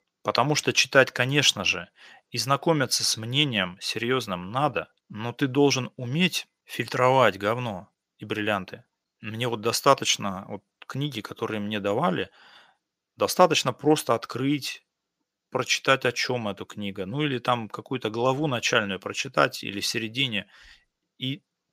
Потому что читать, конечно же, и знакомиться с мнением серьезным надо, но ты должен уметь фильтровать говно и бриллианты. Мне вот достаточно вот книги, которые мне давали, достаточно просто открыть, прочитать, о чем эта книга. Ну или там какую-то главу начальную прочитать, или в середине. И